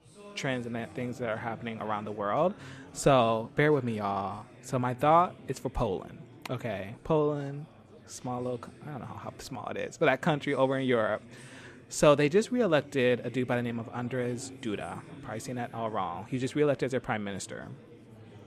trends and that things that are happening around the world. So bear with me, y'all. So my thought is for Poland, okay? Poland, small, oak I don't know how small it is, but that country over in Europe. So they just reelected a dude by the name of Andres Duda. i Am probably saying that all wrong? He just reelected as their prime minister.